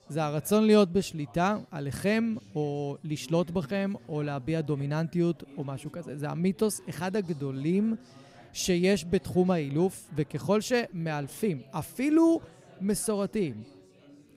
זה הרצון להיות בשליטה עליכם, או לשלוט בכם, או להביע דומיננטיות, או משהו כזה. זה המיתוס, אחד הגדולים שיש בתחום האילוף, וככל שמאלפים, אפילו מסורתיים,